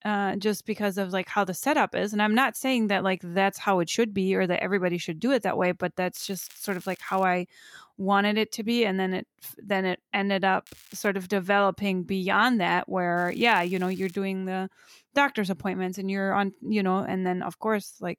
just because of like how the setup is and i'm not saying that like that's how it should be or that everybody should do it that way but that's just sort of like how i wanted it to be and then it then it ended up sort of developing beyond that where yeah you know you're doing the doctors appointments and you're on you know and then of course